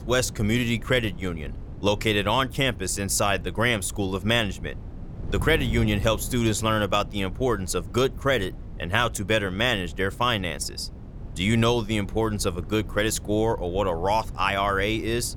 Community Credit Union, located on campus inside the Graham School of Management. The credit union helps students learn about the importance of good credit and how to better manage their finances. Do you know the importance of a good credit score or what a Roth IRA is?